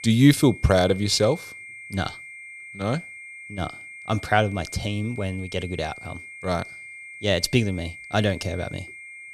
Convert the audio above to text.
do you feel proud of yourself? No, no, no. I'm proud of my team when we get a good outcome, right? Yeah, it's bigger than me. I don't care about me.